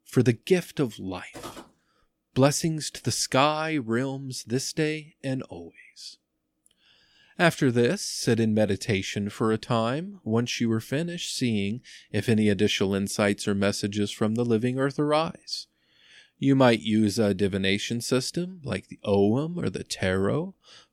for the gift of life. Blessings to the sky realms this day and always. After this, sit in meditation for a time once you are finished, seeing if any additional insights or messages from the living Earth arise. You might use a divination system like the Oum or the tarot